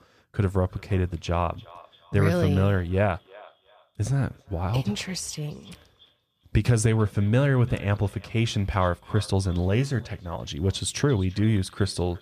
could have replicated the job. They really? were familiar. Yeah. Isn't that wild? Interesting. Because they were familiar with the amplification power of crystals and laser technology, which is true. We do use crystal